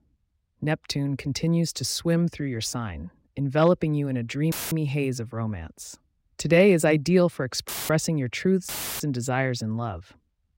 Neptune continues to swim through your sign, enveloping you in a dreamy haze of romance. Today is ideal for expressing your truths and desires in love.